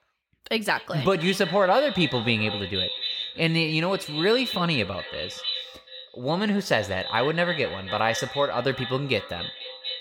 exactly but you support other people being able to do it and the, you know what's really funny about this a woman who says that I would never get one but I support other people can get them